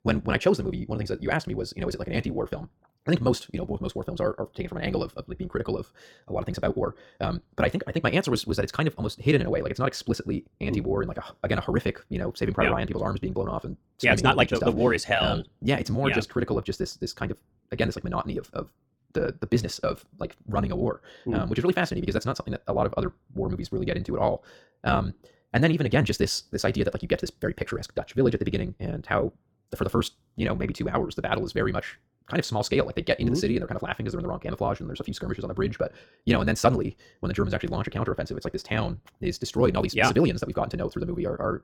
when when I chose the movie, one of the things that you asked me was you know is it like an anti-war film? I think most you know most war films are are taken from an angle of of like being critical of a lot of things about war, um, but I think I think my answer was was that it's kind of almost hidden in a way like it's not explicitly. Anti-war and mm. like a again a horrific you know Saving Private yeah. Ryan people's arms being blown off and yeah it's not the like the, the war is hell um, yeah it's more yeah. just critical of just this this kind of again this like monotony of of the the business of like running a war mm. um, which is really fascinating because that's not something that a lot of other war movies really get into at all um, and then even again just this this idea that like you get to this very picturesque dutch village at the beginning and how the for the first you know maybe 2 hours the battle is very much kind of small scale like they get into mm-hmm. the city and they're kind of laughing cuz they're in the wrong camouflage and there's a few skirmishes on the bridge but you know and then suddenly when the germans actually launch a counteroffensive it's like this town is destroyed and all these yeah. civilians that we've gotten to know through the movie are are